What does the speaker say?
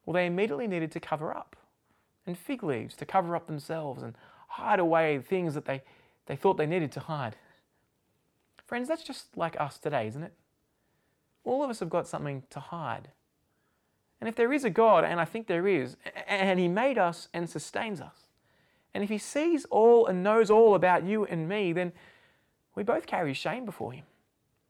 well, they immediately needed to cover up and fig leaves to cover up themselves and hide away things that they, they thought they needed to hide. Friends, that's just like us today, isn't it? All of us have got something to hide. And if there is a God, and I think there is, and He made us and sustains us, and if He sees all and knows all about you and me, then we both carry shame before him